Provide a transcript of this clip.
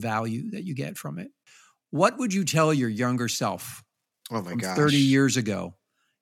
value that you get from it. What would you tell your younger self? Oh my thirty years ago,